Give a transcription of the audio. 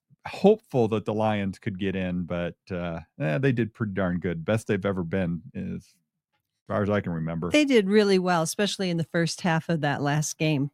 Hopeful that the Lions could get in, but uh, eh, they did pretty darn good. Best they've ever been, as far as I can remember. They did really well, especially in the first half of that last game.